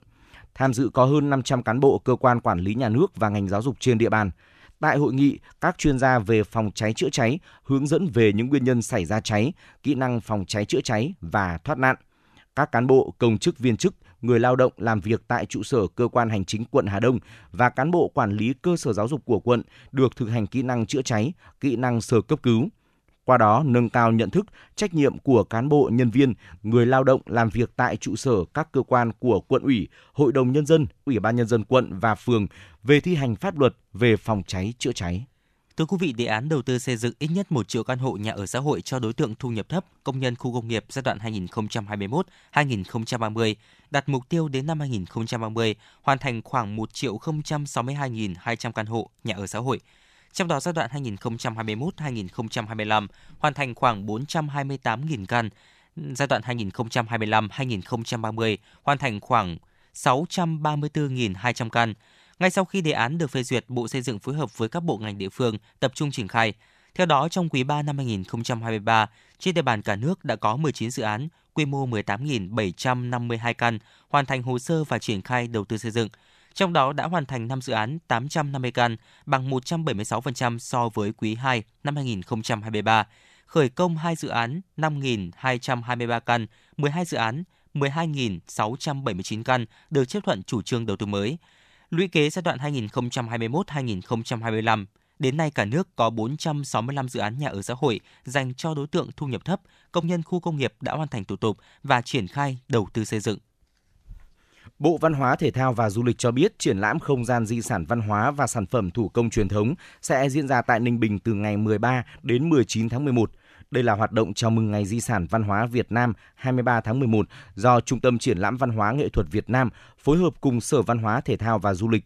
Tham dự có hơn 500 cán bộ cơ quan quản lý nhà nước và ngành giáo dục trên địa bàn tại hội nghị các chuyên gia về phòng cháy chữa cháy hướng dẫn về những nguyên nhân xảy ra cháy kỹ năng phòng cháy chữa cháy và thoát nạn các cán bộ công chức viên chức người lao động làm việc tại trụ sở cơ quan hành chính quận hà đông và cán bộ quản lý cơ sở giáo dục của quận được thực hành kỹ năng chữa cháy kỹ năng sơ cấp cứu qua đó, nâng cao nhận thức, trách nhiệm của cán bộ, nhân viên, người lao động làm việc tại trụ sở các cơ quan của Quận ủy, Hội đồng Nhân dân, Ủy ban Nhân dân quận và phường về thi hành pháp luật về phòng cháy, chữa cháy. Thưa quý vị, đề án đầu tư xây dựng ít nhất 1 triệu căn hộ nhà ở xã hội cho đối tượng thu nhập thấp, công nhân khu công nghiệp giai đoạn 2021-2030, đặt mục tiêu đến năm 2030, hoàn thành khoảng 1.062.200 căn hộ nhà ở xã hội trong đó giai đoạn 2021-2025 hoàn thành khoảng 428.000 căn, giai đoạn 2025-2030 hoàn thành khoảng 634.200 căn. Ngay sau khi đề án được phê duyệt, Bộ Xây dựng phối hợp với các bộ ngành địa phương tập trung triển khai. Theo đó, trong quý 3 năm 2023, trên địa bàn cả nước đã có 19 dự án, quy mô 18.752 căn, hoàn thành hồ sơ và triển khai đầu tư xây dựng trong đó đã hoàn thành 5 dự án 850 căn bằng 176% so với quý 2 năm 2023, khởi công 2 dự án 5.223 căn, 12 dự án 12.679 căn được chấp thuận chủ trương đầu tư mới. Lũy kế giai đoạn 2021-2025, đến nay cả nước có 465 dự án nhà ở xã hội dành cho đối tượng thu nhập thấp, công nhân khu công nghiệp đã hoàn thành thủ tục và triển khai đầu tư xây dựng. Bộ Văn hóa Thể thao và Du lịch cho biết triển lãm không gian di sản văn hóa và sản phẩm thủ công truyền thống sẽ diễn ra tại Ninh Bình từ ngày 13 đến 19 tháng 11. Đây là hoạt động chào mừng ngày di sản văn hóa Việt Nam 23 tháng 11 do Trung tâm Triển lãm Văn hóa Nghệ thuật Việt Nam phối hợp cùng Sở Văn hóa Thể thao và Du